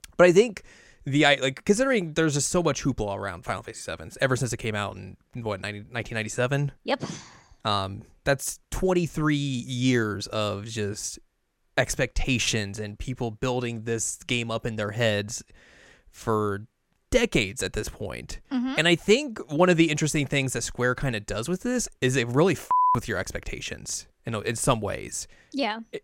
But I think... The like considering there's just so much hoopla around Final Fantasy sevens ever since it came out in what 1997. Yep, um, that's 23 years of just expectations and people building this game up in their heads for decades at this point. Mm-hmm. And I think one of the interesting things that Square kind of does with this is it really f- with your expectations in, in some ways. Yeah,